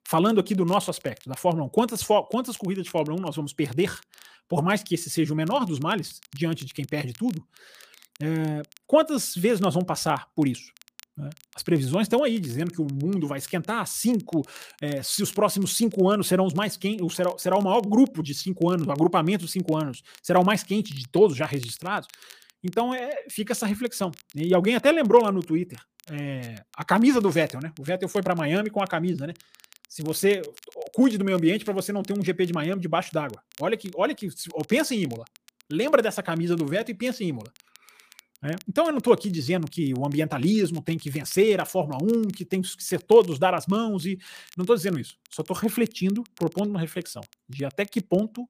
falando aqui do nosso aspecto, da Fórmula 1, quantas, quantas corridas de Fórmula 1 nós vamos perder, por mais que esse seja o menor dos males diante de quem perde tudo? É, quantas vezes nós vamos passar por isso? As previsões estão aí, dizendo que o mundo vai esquentar cinco, é, se os próximos cinco anos serão os mais quentes, será, será o maior grupo de cinco anos, o agrupamento de cinco anos, será o mais quente de todos já registrados. Então é, fica essa reflexão. E alguém até lembrou lá no Twitter, é, a camisa do Vettel, né? O Vettel foi para Miami com a camisa, né? Se você cuide do meio ambiente para você não ter um GP de Miami debaixo d'água. Olha que, olha que, ou pensa em Imola. Lembra dessa camisa do Vettel e pensa em Imola. É. Então eu não estou aqui dizendo que o ambientalismo tem que vencer a Fórmula 1, que tem que ser todos dar as mãos, e. Não estou dizendo isso. Só estou refletindo, propondo uma reflexão, de até que ponto